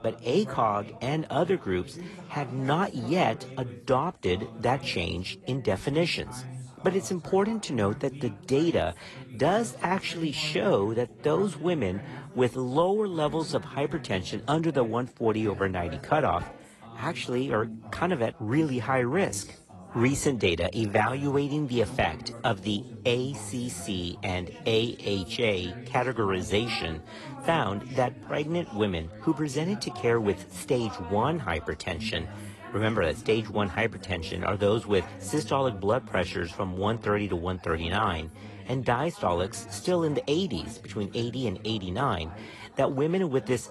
But ACOG and other groups have not yet adopted that change in definitions. But it's important to note that the data does actually show that those women with lower levels of hypertension under the 140 over 90 cutoff actually are. Kind of at really high risk. Recent data evaluating the effect of the ACC and AHA categorization found that pregnant women who presented to care with stage 1 hypertension. Remember that stage 1 hypertension are those with systolic blood pressures from 130 to 139 and diastolics still in the 80s, between 80 and 89. That women with this